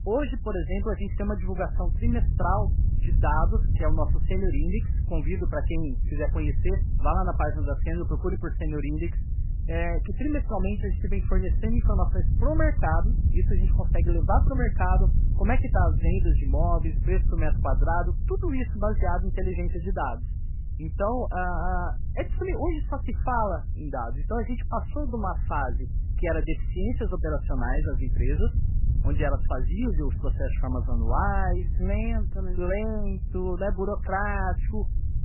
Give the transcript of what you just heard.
hoje, por exemplo, a gente tem uma divulgação trimestral. De dados, que é o nosso Senior Index. Convido para quem quiser conhecer, vá lá na página da Senior, procure por Senior Index, é que trimestralmente a gente vem fornecendo informações para o mercado. Isso a gente consegue levar para o mercado como é que está as vendas de imóveis, preço por metro quadrado, tudo isso baseado em inteligência de dados. Então, a, a, é de sumir hoje só se fala em dados. Então a gente passou de uma fase que era deficiências operacionais das empresas. Onde elas faziam onde os processos de formas manuais. Lento, né? Lento, né? Burocrático.